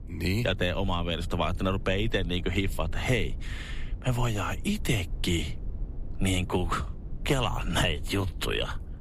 niin. ja tee omaa mielestä, vaan että ne rupeaa itse niin hiffaamaan, että hei, me voidaan itsekin niin kelaa näitä juttuja.